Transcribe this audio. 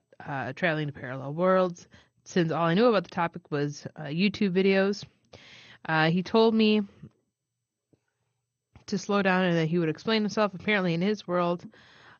uh, traveling to parallel worlds, since all I knew about the topic was uh, YouTube videos. Uh, he told me to slow down and that he would explain himself, apparently, in his world.